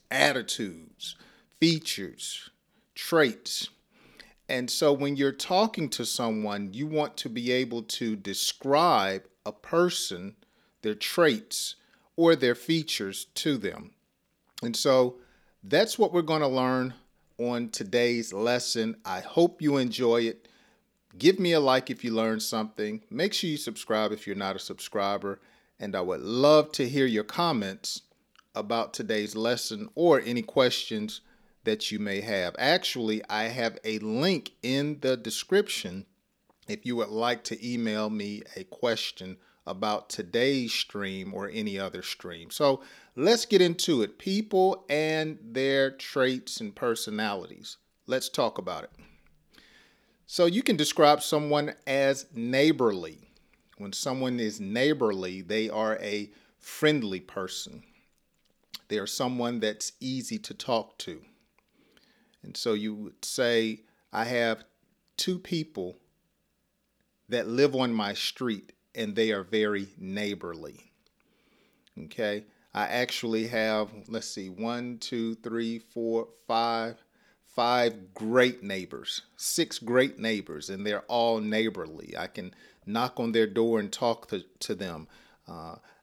attitudes, features, traits. And so when you're talking to someone, you want to be able to describe a person, their traits or their features to them. And so that's what we're going to learn on today's lesson, I hope you enjoy it. Give me a like if you learned something. Make sure you subscribe if you're not a subscriber. And I would love to hear your comments about today's lesson or any questions that you may have. Actually, I have a link in the description if you would like to email me a question. About today's stream or any other stream. So let's get into it people and their traits and personalities. Let's talk about it. So, you can describe someone as neighborly. When someone is neighborly, they are a friendly person, they are someone that's easy to talk to. And so, you would say, I have two people that live on my street. And they are very neighborly. Okay. I actually have, let's see, one, two, three, four, five, five great neighbors, six great neighbors, and they're all neighborly. I can knock on their door and talk to, to them.